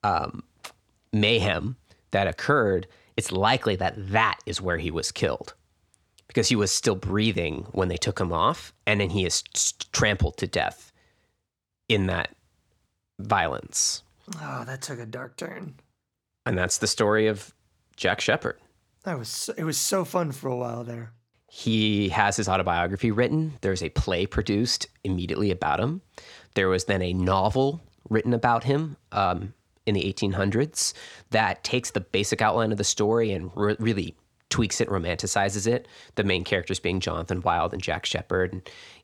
um, mayhem that occurred, it's likely that that is where he was killed, because he was still breathing when they took him off, and then he is trampled to death in that violence. Oh, that took a dark turn. And that's the story of Jack Shepard. That was so, it. Was so fun for a while there. He has his autobiography written. There's a play produced immediately about him. There was then a novel written about him um, in the 1800s that takes the basic outline of the story and re- really tweaks it, romanticizes it. The main characters being Jonathan Wilde and Jack Shepard.